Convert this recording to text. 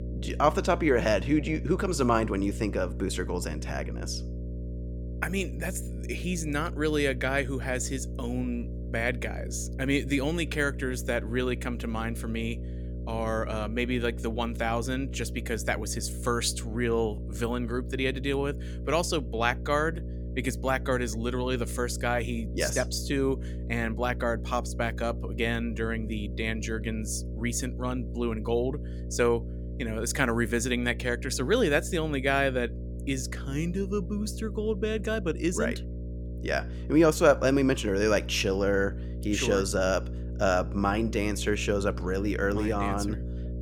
off the top of your head who do you, who comes to mind when you think of booster gold's antagonists i mean that's he's not really a guy who has his own bad guys i mean the only characters that really come to mind for me are uh maybe like the 1000 just because that was his first real villain group that he had to deal with but also blackguard because blackguard is literally the first guy he yes. steps to and blackguard pops back up again during the dan jurgens recent run blue and gold so you know, it's kind of revisiting that character. So really that's the only guy that is kind of a booster gold bad guy, but isn't. Right. Yeah. And we also have and we mentioned earlier, like Chiller, he sure. shows up. Uh Mind Dancer shows up really early Mind on. Uh,